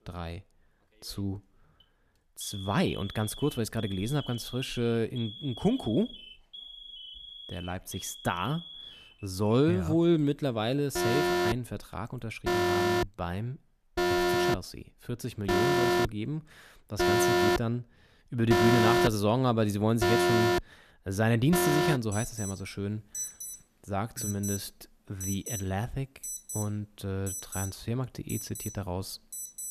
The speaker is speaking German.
3 zu 2. Und ganz kurz, weil ich es gerade gelesen habe, ganz frisch: äh, In in Kunku, der Leipzig-Star, soll ja. wohl mittlerweile safe einen Vertrag unterschrieben haben beim FC Chelsea. 40 Millionen soll es wohl geben. Das Ganze geht dann über die Bühne nach der Saison, aber sie wollen sich jetzt schon seine Dienste sichern. So heißt es ja immer so schön, sagt ja. zumindest The Atlantic. Und transfermarkt.de zitiert daraus,